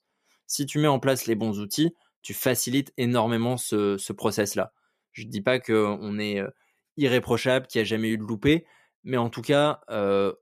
Si tu mets en place les bons outils, tu facilites énormément ce, ce process-là. Je ne dis pas qu'on est irréprochable, qu'il n'y a jamais eu de loupé. mais en tout cas,